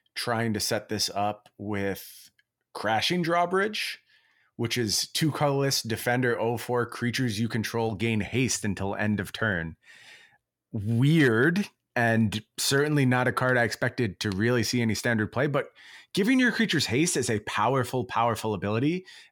trying to set this up with Crashing Drawbridge, which is two colorless Defender 04, creatures you control gain haste until end of turn. Weird. And certainly not a card I expected to really see any standard play, but giving your creatures' haste is a powerful, powerful ability,